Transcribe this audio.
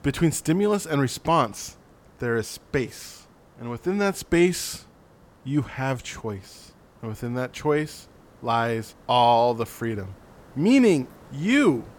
between stimulus and response there is space and within that space you have choice and within that choice lies all the freedom meaning you